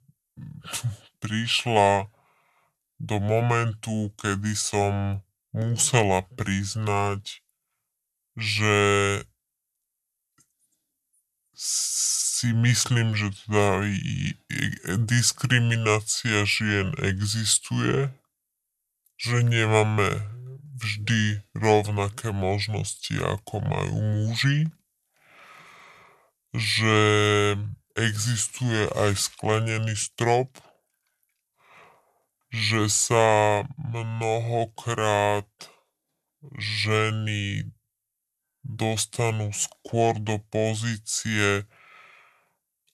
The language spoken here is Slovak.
prišla do momentu, kedy som musela priznať, že si myslím, že teda diskriminácia žien existuje, že nemáme vždy rovnaké možnosti, ako majú muži, že existuje aj sklenený strop, že sa mnohokrát ženy dostanú skôr do pozície